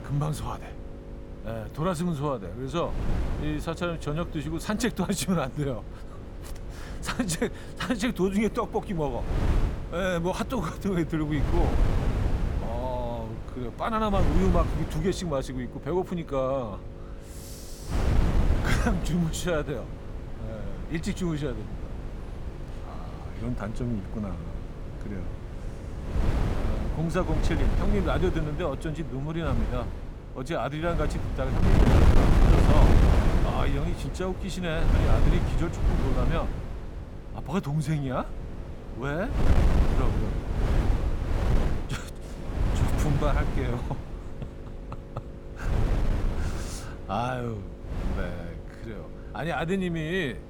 금방 소화돼 예, 돌아서면 소화돼 그래서 이 사찰은 저녁 드시고 산책도 하시면 안 돼요 산책 산책 도중에 떡볶이 먹어 에뭐 핫도그 같은 거 들고 있고 아 어, 그래요 바나나 맛 우유 맛두 개씩 마시고 있고 배고프니까 그냥 주무셔야 돼요 에, 일찍 주무셔야 됩니다 아 이런 단점이 있구나 그래요 아 0407님 형님 라디오 듣는데 어쩐지 눈물이 납니다 어제 아들이랑 같이 듣다가 형님 멘트에 빵 터져서 아이 형이 진짜 웃기시네 했더니 아들이 기절초풍 놀라며 아빠가 동생이야? 왜? 하더라고요 저 분발할게요 아유 네 그래요 아니 아드님이